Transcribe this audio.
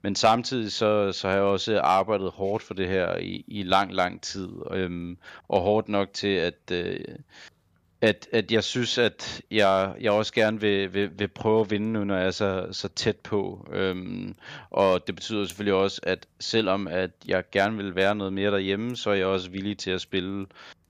men samtidig så, så har jeg også arbejdet hårdt for det her i, i lang, lang tid. Øhm, og hårdt nok til at... Øh, at, at jeg synes, at jeg, jeg også gerne vil, vil, vil prøve at vinde nu, når jeg er så, så tæt på. Øhm, og det betyder selvfølgelig også, at selvom at jeg gerne vil være noget mere derhjemme, så er jeg også villig til at spille